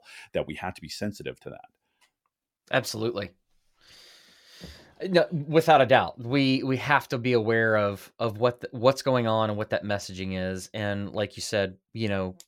that we have to be sensitive to that. Absolutely. No, without a doubt we we have to be aware of of what the, what's going on and what that messaging is. and like you said, you know,